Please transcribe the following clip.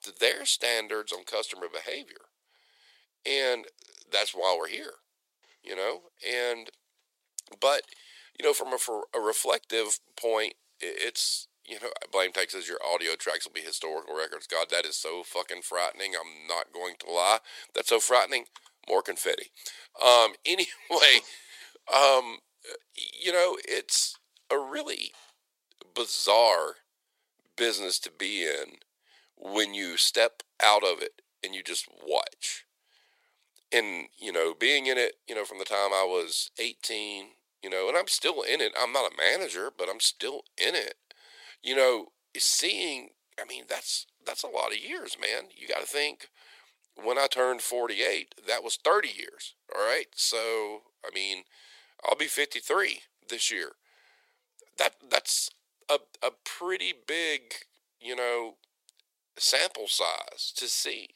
their standards on customer behavior. And that's why we're here, you know? And, but, you know, from a, for a reflective point, it's, you know, blame Texas. your audio tracks will be historical records. God, that is so fucking frightening. I'm not going to lie. That's so frightening. More confetti. Um, anyway, um, you know, it's a really bizarre business to be in when you step out of it and you just watch. And, you know, being in it, you know, from the time I was 18, you know, and I'm still in it. I'm not a manager, but I'm still in it you know seeing i mean that's that's a lot of years man you gotta think when i turned 48 that was 30 years all right so i mean i'll be 53 this year that that's a, a pretty big you know sample size to see